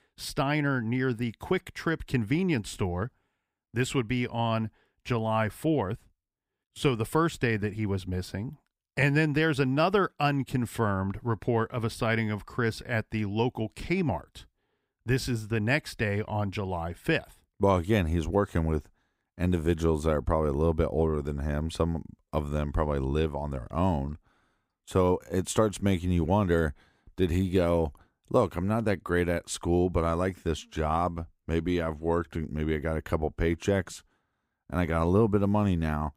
Steiner near the Quick Trip convenience store. This would be on July 4th. So the first day that he was missing. And then there's another unconfirmed report of a sighting of Chris at the local Kmart. This is the next day on July 5th. Well, again, he's working with individuals that are probably a little bit older than him some of them probably live on their own so it starts making you wonder did he go look i'm not that great at school but i like this job maybe i've worked maybe i got a couple paychecks and i got a little bit of money now